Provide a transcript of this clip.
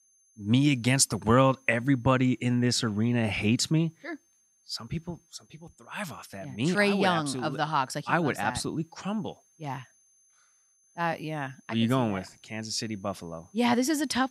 me against the world. Everybody in this arena hates me. Sure. Some people, some people thrive off that. Yeah. Me, Trey Young of the Hawks, like I would that. absolutely crumble. Yeah. Uh, yeah, Who are I you going with that. Kansas City Buffalo? Yeah, this is a